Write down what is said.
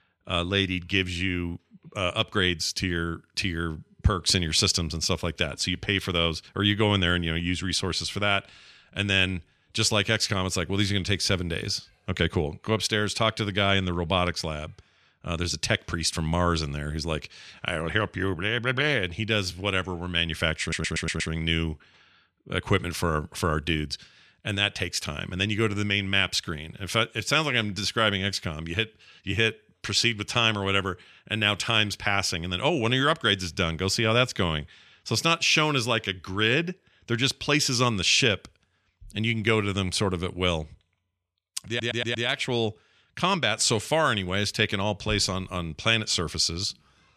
uh lady gives you uh, upgrades to your to your perks and your systems and stuff like that. So you pay for those, or you go in there and you know use resources for that. And then just like XCOM, it's like, well, these are going to take seven days. Okay, cool. Go upstairs, talk to the guy in the robotics lab. Uh, there's a tech priest from Mars in there. He's like, I will help you, blah, blah, blah. and he does whatever we're manufacturing new equipment for our, for our dudes. And that takes time, and then you go to the main map screen. In fact, it sounds like I'm describing XCOM. You hit, you hit, proceed with time or whatever, and now time's passing. And then, oh, one of your upgrades is done. Go see how that's going. So it's not shown as like a grid. They're just places on the ship, and you can go to them sort of at will. The actual combat so far, anyway, has taken all place on on planet surfaces.